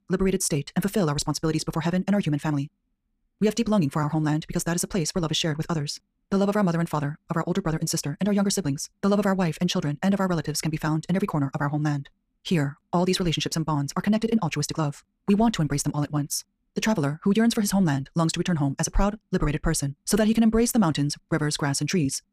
liberated state and fulfill our responsibilities before heaven and our human family. We have deep longing for our homeland because that is a place where love is shared with others. The love of our mother and father, of our older brother and sister, and our younger siblings, the love of our wife and children, and of our relatives can be found in every corner of our homeland. Here, all these relationships and bonds are connected in altruistic love. We want to embrace them all at once. The traveler who yearns for his homeland longs to return home as a proud, liberated person, so that he can embrace the mountains, rivers, grass, and trees,